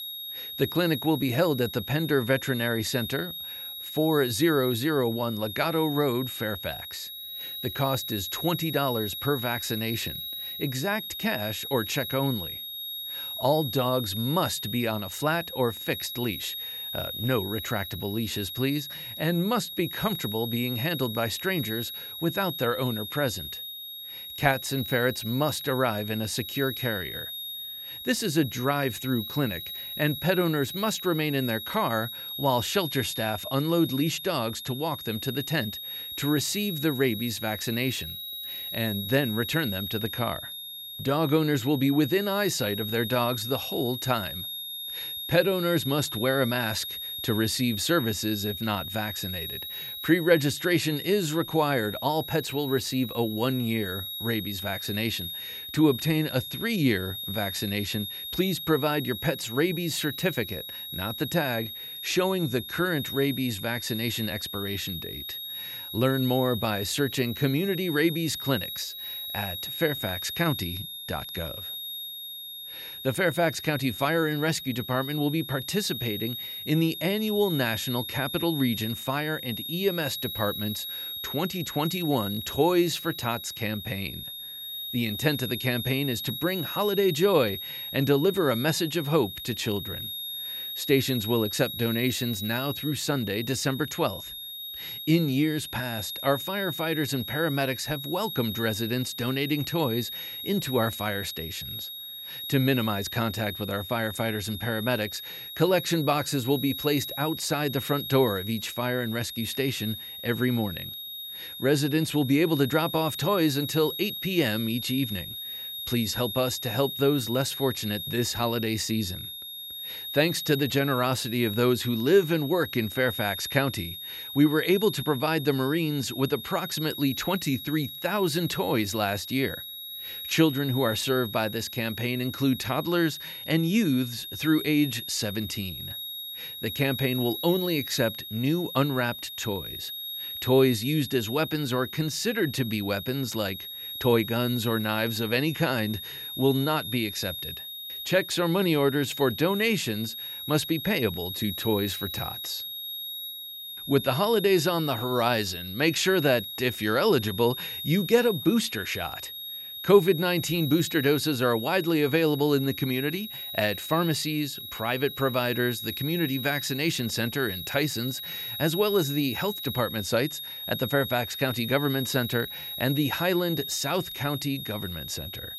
The clinic will be held at the Pender Veterinary Center 4001 Legato Road, Fairfax. The cost is twenty dollars per vaccination, exact cash or check only. All dogs must be on a flat or fixed leash, uh, no retractable leashes please, and must be comfortable being handled by strangers without their owner present. Cats and ferrets must arrive in a secure carrier. This is a drive through clinic and pet owners must remain in their car while shelter staff unload leashed dogs to walk them to the tent to receive the rabies vaccination and then return them to the car. Dog owners will be within eyesight of their dogs the whole time. Pet owners must wear a mask to receive services if not vaccinated. Pre registration is required. All pets will receive a one year rabies vaccination. To obtain a three year vaccination, please provide your pet's rabies certificate, not the tag, showing the current rabies vaccination expiration date. Learn more by searching Community Rabies Clinics at fairfaxcounty.gov. The Fairfax County Fire and Rescue Department will be participating in the annual National Capital Region Fire and EMS Department's 2021 Toys for Tots campaign. The intent of the campaign is to bring holiday joy and deliver a message of hope to children. Stations will accept donations now through Sunday, December 12th. In years past, our firefighters and paramedics have welcomed residents donating toys into our fire stations. To minimize contact with our firefighters and paramedics, collection boxes will be placed outside the front door of each fire and rescue station every morning. Residents will be able to drop off toys until 8 p.m. each evening. Please help us to help those less fortunate this holiday season. Thanks to the generosity of those who live and work in Fairfax County, we were able to provide the Marines with approximately 23,000 toys last year. Children who are served by this campaign include toddlers and youths through age 17. The campaign will only accept new unwrapped toys. Toys used as weapons or considered to be weapons, like toy guns or knives of any kind, will not be accepted. Checks or money orders for donations must be payable to Toys for Tots. With the holidays on the horizon, make sure that, if you're eligible, you get a booster shot. COVID-19 booster doses are widely available in the community at pharmacies, private providers, the Community Vaccination Center in Tyson's, as well as the health department sites at the Fairfax County Government Center and the Highland South County Government Center.